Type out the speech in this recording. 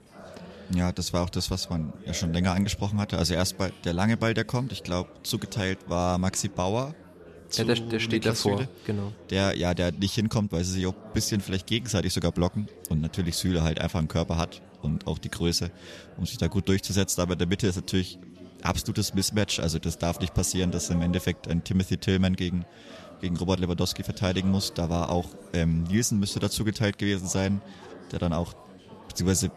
Ja, das war auch das, was man ja schon länger angesprochen hatte. Also erstmal der lange Ball, der kommt, ich glaube, zugeteilt war Maxi Bauer. Zu ja, der, der, der steht Klasse davor, Hände. genau. Der, ja, der nicht hinkommt, weil sie sich auch ein bisschen vielleicht gegenseitig sogar blocken und natürlich Sühle halt einfach einen Körper hat und auch die Größe, um sich da gut durchzusetzen. Aber in der Mitte ist natürlich absolutes Mismatch. Also das darf nicht passieren, dass im Endeffekt ein Timothy Tillman gegen, gegen Robert Lewandowski verteidigen muss. Da war auch ähm, Nielsen müsste da zugeteilt gewesen sein, der dann auch, beziehungsweise